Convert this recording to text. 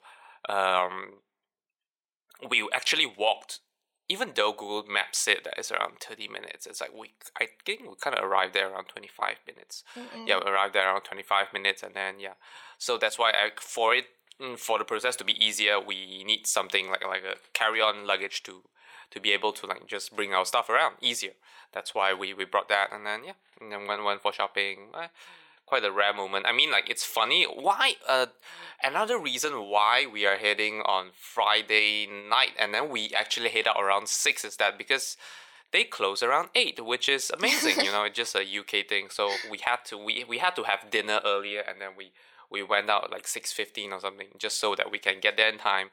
um we actually walked even though Google Maps said that it's around thirty minutes, it's like we I think we kind of arrived there around twenty five minutes. Mm-hmm. Yeah, we arrived there around twenty five minutes, and then yeah, so that's why I like, for it for the process to be easier, we need something like like a carry on luggage to to be able to like just bring our stuff around easier. That's why we, we brought that, and then yeah, and then went, went for shopping. Eh, quite a rare moment. I mean, like it's funny. Why uh, another reason why we are heading on friday night and then we actually head out around 6 is that because they close around 8 which is amazing you know it's just a uk thing so we had to we we had to have dinner earlier and then we we went out like 6.15 or something just so that we can get there in time